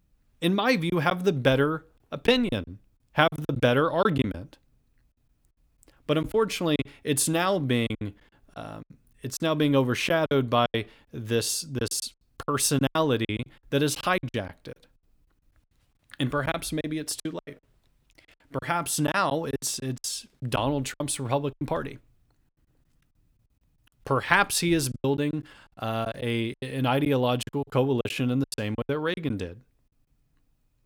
in my view have the better opinion have the better argument but unfortunately it's now being um, it's now being overshadowed by this, this personality that has hijacked it. And perhaps maybe it's too late. Perhaps now it's, it's Donald Trump's Republican Party. Perhaps he is building uh, a, an ideological coalition in the same way that Reagan did.